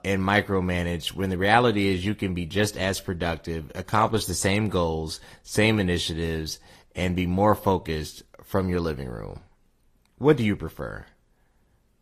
and micromanage when the reality is you can be just as productive, accomplish the same goals, same initiatives, and be more focused from your living room. What do you prefer?